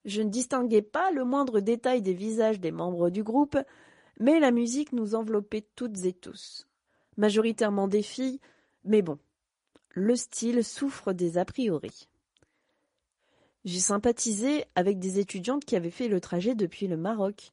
je ne distinguais pas le moindre détail des visages des membres du groupe mais la musique nous enveloppait toutes et tous. Majoritairement des filles, mais bon. Le style souffre des a priori. J'ai sympathisé avec des étudiantes qui avaient fait le trajet depuis le Maroc,